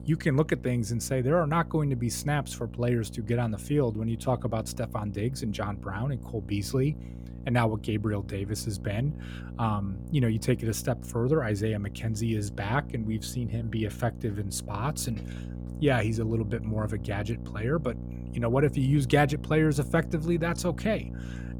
you can look at things and say there are not going to be snaps for players to get on the field when you talk about Stefan Diggs and John Brown and Cole Beasley. And now what Gabriel Davis has been, um, you know, you take it a step further. Isaiah McKenzie is back, and we've seen him be effective in spots. And yeah, he's a little bit more of a gadget player. But you know, what if you use gadget players effectively? That's okay.